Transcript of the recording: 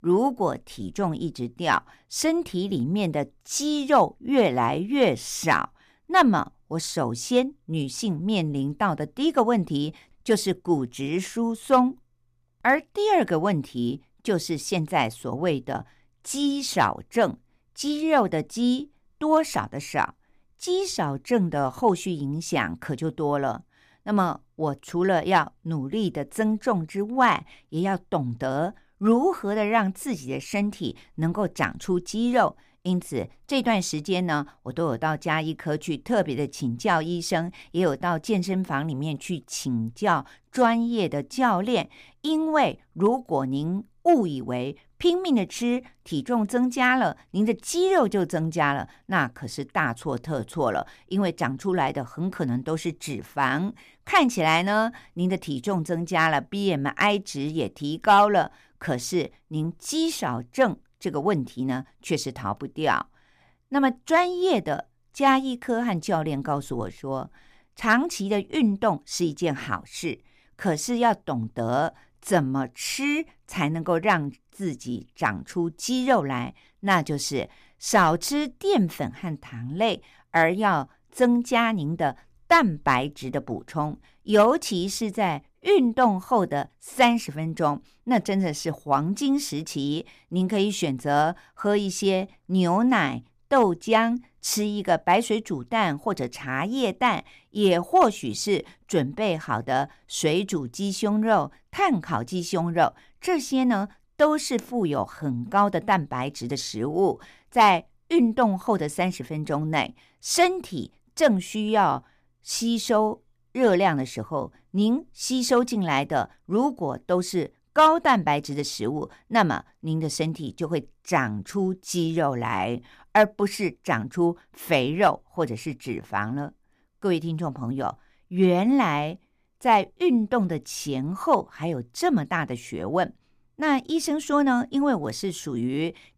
如果体重一直掉，身体里面的肌肉越来越少，那么我首先女性面临到的第一个问题就是骨质疏松，而第二个问题就是现在所谓的肌少症。肌肉的肌多少的少，肌少症的后续影响可就多了。那么，我除了要努力的增重之外，也要懂得如何的让自己的身体能够长出肌肉。因此，这段时间呢，我都有到加医科去特别的请教医生，也有到健身房里面去请教专业的教练。因为如果您误以为拼命的吃，体重增加了，您的肌肉就增加了，那可是大错特错了。因为长出来的很可能都是脂肪。看起来呢，您的体重增加了，BMI 值也提高了，可是您肌少症这个问题呢，确实逃不掉。那么专业的加一科和教练告诉我说，长期的运动是一件好事，可是要懂得。怎么吃才能够让自己长出肌肉来？那就是少吃淀粉和糖类，而要增加您的蛋白质的补充，尤其是在运动后的三十分钟，那真的是黄金时期。您可以选择喝一些牛奶。豆浆，吃一个白水煮蛋或者茶叶蛋，也或许是准备好的水煮鸡胸肉、碳烤鸡胸肉，这些呢都是富有很高的蛋白质的食物。在运动后的三十分钟内，身体正需要吸收热量的时候，您吸收进来的如果都是。高蛋白质的食物，那么您的身体就会长出肌肉来，而不是长出肥肉或者是脂肪了。各位听众朋友，原来在运动的前后还有这么大的学问。那医生说呢，因为我是属于